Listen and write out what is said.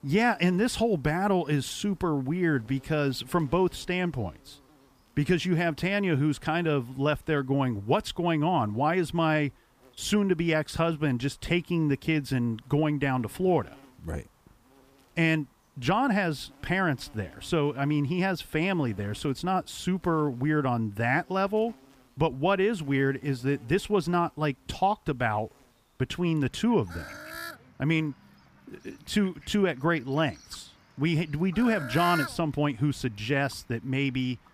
Yeah. And this whole battle is super weird because, from both standpoints, because you have Tanya who's kind of left there going, What's going on? Why is my soon to be ex husband just taking the kids and going down to Florida? Right. And John has parents there. So, I mean, he has family there. So it's not super weird on that level. But what is weird is that this was not like talked about between the two of them. I mean, two to at great lengths. We, we do have John at some point who suggests that maybe